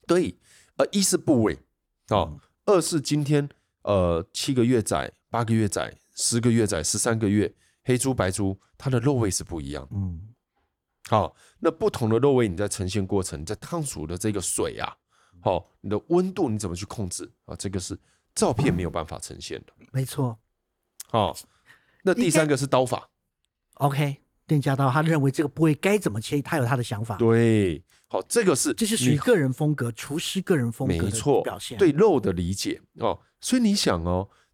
对，呃，一是部位哦、嗯，二是今天呃，七个月仔、八个月仔、十个月仔、十三个月，黑猪、白猪，它的肉味是不一样。嗯，好、哦，那不同的肉味你在呈现过程，在烫熟的这个水啊，好、哦，你的温度你怎么去控制啊？哦、这个是。照片没有办法呈现的，没错。好、哦，那第三个是刀法。OK，店家刀，他认为这个部位该怎么切，他有他的想法。对，好，这个是这是属于个人风格，厨师个人风格没错，表现对肉的理解、嗯、哦。所以你想哦